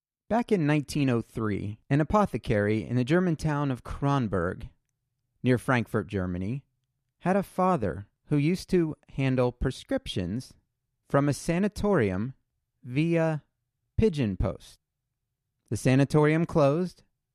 Back in 1903, an apothecary in the German town of Kronberg, near Frankfurt, Germany, had a father who used to handle prescriptions from a sanatorium via pigeon post. The sanatorium closed,